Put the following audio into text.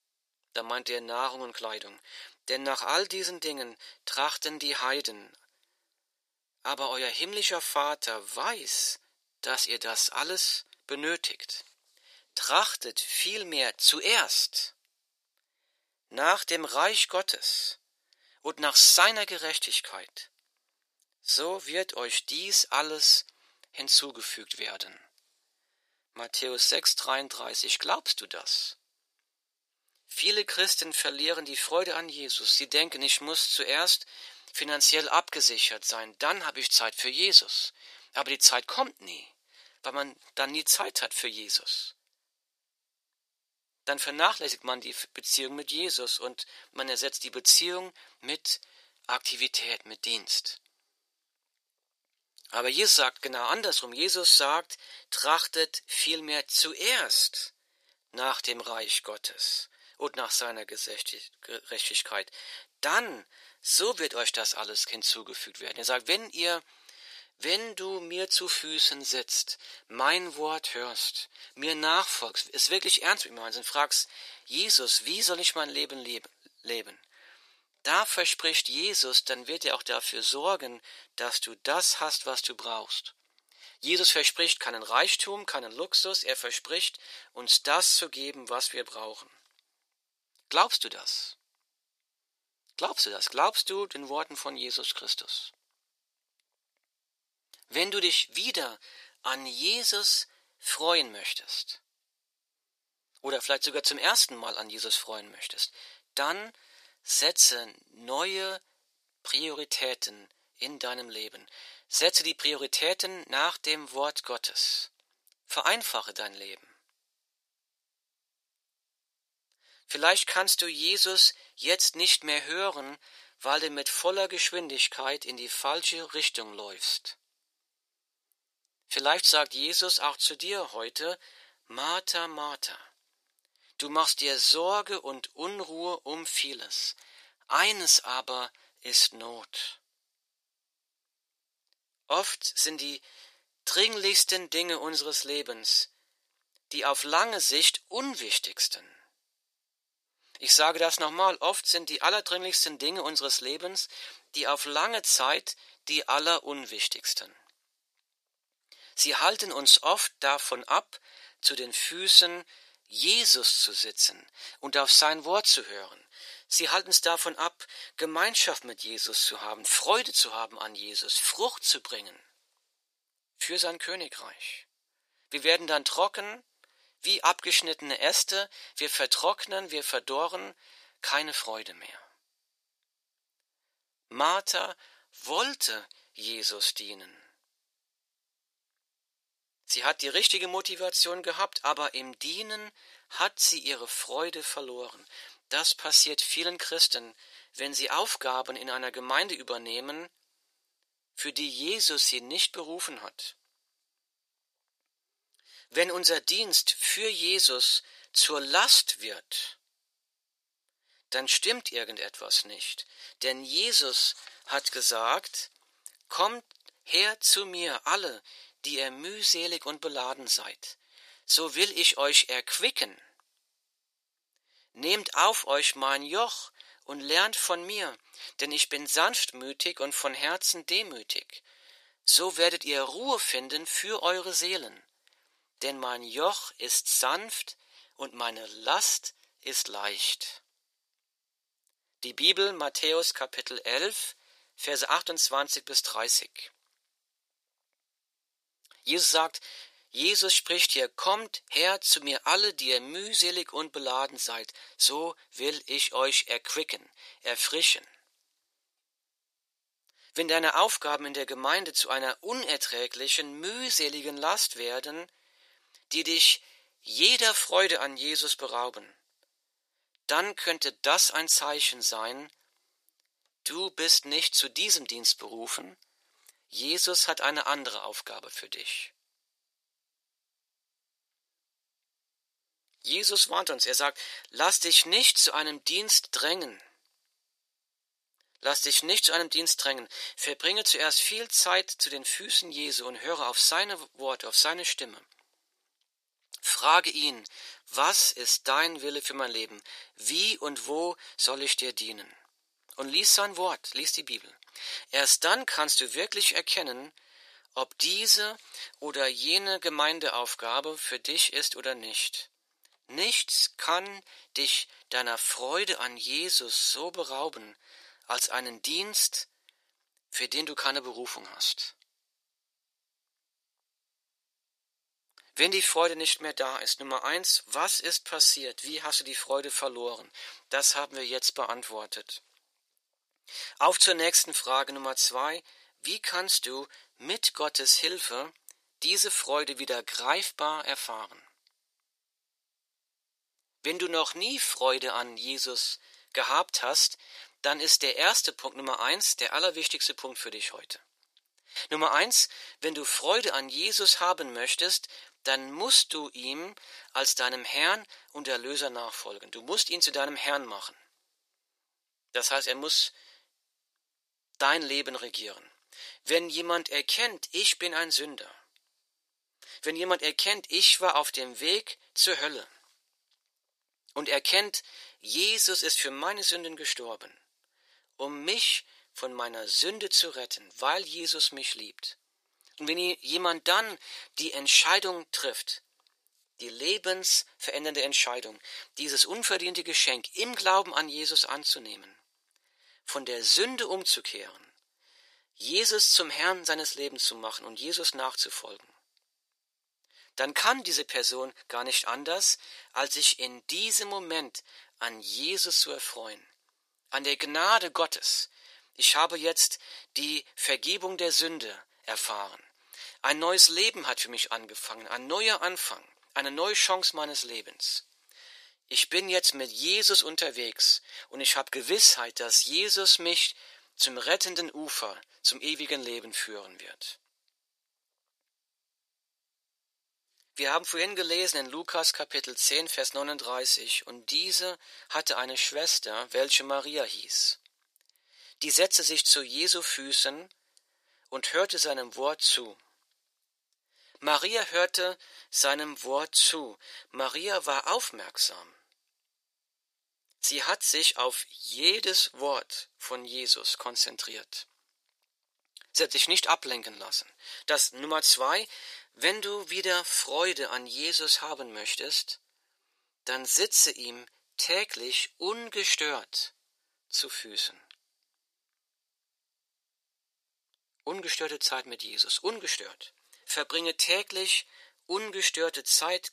da meint ihr Nahrung und Kleidung, denn nach all diesen Dingen trachten die Heiden. Aber euer himmlischer Vater weiß, dass ihr das alles benötigt, trachtet vielmehr zuerst nach dem Reich Gottes und nach seiner Gerechtigkeit. So wird euch dies alles hinzugefügt werden. Matthäus 6:33 Glaubst du das? Viele Christen verlieren die Freude an Jesus. Sie denken, ich muss zuerst finanziell abgesichert sein, dann habe ich Zeit für Jesus. Aber die Zeit kommt nie, weil man dann nie Zeit hat für Jesus. Dann vernachlässigt man die Beziehung mit Jesus und man ersetzt die Beziehung mit Aktivität, mit Dienst. Aber Jesus sagt genau andersrum. Jesus sagt trachtet vielmehr zuerst nach dem Reich Gottes und nach seiner Gerechtigkeit dann so wird euch das alles hinzugefügt werden er sagt wenn ihr wenn du mir zu Füßen sitzt mein Wort hörst mir nachfolgst ist wirklich ernst meinen und du fragst Jesus wie soll ich mein Leben leben da verspricht Jesus dann wird er auch dafür sorgen dass du das hast, was du brauchst. Jesus verspricht keinen Reichtum, keinen Luxus, er verspricht uns das zu geben, was wir brauchen. Glaubst du das? Glaubst du das? Glaubst du den Worten von Jesus Christus? Wenn du dich wieder an Jesus freuen möchtest oder vielleicht sogar zum ersten Mal an Jesus freuen möchtest, dann setze neue Prioritäten, in deinem Leben. Setze die Prioritäten nach dem Wort Gottes. Vereinfache dein Leben. Vielleicht kannst du Jesus jetzt nicht mehr hören, weil du mit voller Geschwindigkeit in die falsche Richtung läufst. Vielleicht sagt Jesus auch zu dir heute: Martha, Martha. Du machst dir Sorge und Unruhe um vieles. Eines aber ist Not. Oft sind die dringlichsten Dinge unseres Lebens die auf lange Sicht unwichtigsten. Ich sage das nochmal, oft sind die allerdringlichsten Dinge unseres Lebens die auf lange Zeit die Allerunwichtigsten. Sie halten uns oft davon ab, zu den Füßen Jesus zu sitzen und auf sein Wort zu hören, Sie halten es davon ab, Gemeinschaft mit Jesus zu haben, Freude zu haben an Jesus, Frucht zu bringen für sein Königreich. Wir werden dann trocken wie abgeschnittene Äste. Wir vertrocknen, wir verdorren, keine Freude mehr. Martha wollte Jesus dienen. Sie hat die richtige Motivation gehabt, aber im Dienen hat sie ihre Freude verloren. Das passiert vielen Christen, wenn sie Aufgaben in einer Gemeinde übernehmen, für die Jesus sie nicht berufen hat. Wenn unser Dienst für Jesus zur Last wird, dann stimmt irgendetwas nicht, denn Jesus hat gesagt Kommt her zu mir alle, die ihr mühselig und beladen seid, so will ich euch erquicken. Nehmt auf euch mein Joch und lernt von mir, denn ich bin sanftmütig und von Herzen demütig. So werdet ihr Ruhe finden für eure Seelen. Denn mein Joch ist sanft und meine Last ist leicht. Die Bibel, Matthäus, Kapitel 11, Verse 28 bis 30. Jesus sagt: Jesus spricht hier, kommt her zu mir alle, die ihr mühselig und beladen seid, so will ich euch erquicken, erfrischen. Wenn deine Aufgaben in der Gemeinde zu einer unerträglichen, mühseligen Last werden, die dich jeder Freude an Jesus berauben, dann könnte das ein Zeichen sein, du bist nicht zu diesem Dienst berufen, Jesus hat eine andere Aufgabe für dich. Jesus warnt uns, er sagt, lass dich nicht zu einem Dienst drängen, lass dich nicht zu einem Dienst drängen, verbringe zuerst viel Zeit zu den Füßen Jesu und höre auf seine Worte, auf seine Stimme. Frage ihn, was ist dein Wille für mein Leben, wie und wo soll ich dir dienen? Und lies sein Wort, lies die Bibel. Erst dann kannst du wirklich erkennen, ob diese oder jene Gemeindeaufgabe für dich ist oder nicht. Nichts kann dich deiner Freude an Jesus so berauben, als einen Dienst, für den du keine Berufung hast. Wenn die Freude nicht mehr da ist. Nummer eins, was ist passiert? Wie hast du die Freude verloren? Das haben wir jetzt beantwortet. Auf zur nächsten Frage Nummer zwei, wie kannst du mit Gottes Hilfe diese Freude wieder greifbar erfahren? Wenn du noch nie Freude an Jesus gehabt hast, dann ist der erste Punkt Nummer eins der allerwichtigste Punkt für dich heute. Nummer eins, wenn du Freude an Jesus haben möchtest, dann musst du ihm als deinem Herrn und Erlöser nachfolgen. Du musst ihn zu deinem Herrn machen. Das heißt, er muss dein Leben regieren. Wenn jemand erkennt, ich bin ein Sünder, wenn jemand erkennt, ich war auf dem Weg zur Hölle, und erkennt, Jesus ist für meine Sünden gestorben, um mich von meiner Sünde zu retten, weil Jesus mich liebt. Und wenn jemand dann die Entscheidung trifft, die lebensverändernde Entscheidung, dieses unverdiente Geschenk im Glauben an Jesus anzunehmen, von der Sünde umzukehren, Jesus zum Herrn seines Lebens zu machen und Jesus nachzufolgen, dann kann diese Person gar nicht anders, als ich in diesem Moment an Jesus zu erfreuen, an der Gnade Gottes. Ich habe jetzt die Vergebung der Sünde erfahren. Ein neues Leben hat für mich angefangen, ein neuer Anfang, eine neue Chance meines Lebens. Ich bin jetzt mit Jesus unterwegs, und ich habe Gewissheit, dass Jesus mich zum rettenden Ufer, zum ewigen Leben führen wird. Wir haben vorhin gelesen in Lukas Kapitel 10, Vers 39, und diese hatte eine Schwester, welche Maria hieß. Die setzte sich zu Jesu Füßen und hörte seinem Wort zu. Maria hörte seinem Wort zu. Maria war aufmerksam. Sie hat sich auf jedes Wort von Jesus konzentriert. Sie hat sich nicht ablenken lassen. Das Nummer zwei. Wenn du wieder Freude an Jesus haben möchtest, dann sitze ihm täglich ungestört zu Füßen. Ungestörte Zeit mit Jesus, ungestört. Verbringe täglich ungestörte Zeit